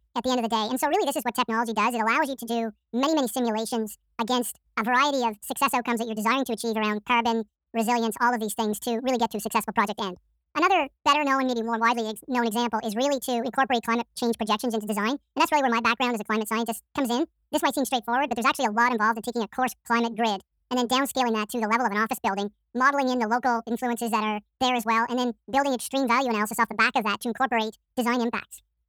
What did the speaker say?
at the end of the day. And so, really, this is what technology does. It allows you to do many, many simulations against a variety of success outcomes that you're desiring to achieve around carbon, resilience, all of these things to really get to a successful project end. Another better known, maybe more widely known example is really to incorporate climate change projections into design. And that's really where my background as a climate scientist comes in. This might seem straightforward, but there's actually a lot involved in taking a coarse climate grid and then downscaling that to the level of an office building, modeling in the local influences that are there as well, and then building extreme value analysis off the back of that to incorporate design impacts.